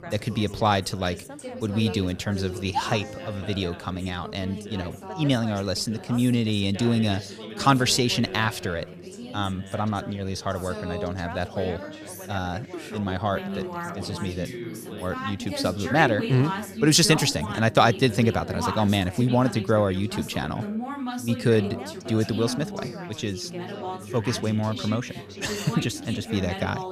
that could be applied to like what we do in terms of the hype of a video coming out and, you know, emailing our list in the community and doing a conversation after it. Um, but I'm not nearly as hard at work and I don't have that hole uh, in my heart that convinces me that more YouTube subs would matter. Mm-hmm. But it was just interesting. And I thought I did think about that. I was like, oh man, if we wanted to grow our YouTube channel, we could... Do it the Will Smith way, which is focus way more on promotion just, and just be that guy.